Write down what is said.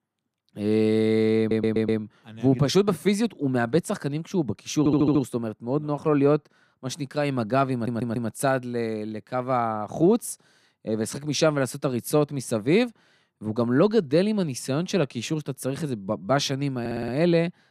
והוא אגיד פשוט בפיזיות, הוא מאבד שחקנים כשהוא בקישור, זאת אומרת, מאוד נוח לו להיות, מה שנקרא, עם הגב, עם הצד לקו החוץ, ולשחק משם ולעשות את הריצות מסביב. והוא גם לא גדל עם הניסיון של הקישור שאתה צריך את זה בשנים האלה